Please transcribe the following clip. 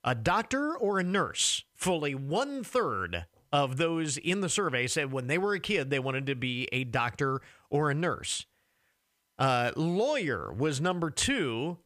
a doctor or a nurse. fully one-third of those in the survey said when they were a kid, they wanted to be a doctor or a nurse. Uh, lawyer was number